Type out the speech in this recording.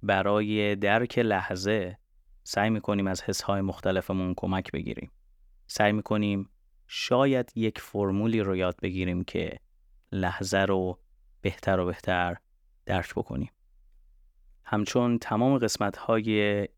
برای درک لحظه سعی میکنیم از حس‌های مختلفمون کمک بگیریم سعی میکنیم شاید یک فرمولی رو یاد بگیریم که لحظه رو بهتر و بهتر درک بکنیم. همچون تمام قسمت های